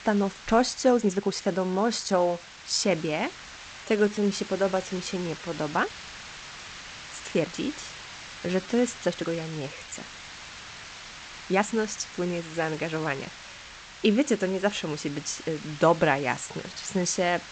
z niezwykłą świadomością siebie, tego, co mi się podoba, co mi się nie podoba, stwierdzić, że to jest coś, czego ja nie chcę. Jasność płynie z zaangażowania. I wiecie, to nie zawsze musi być y, dobra jasność w sensie,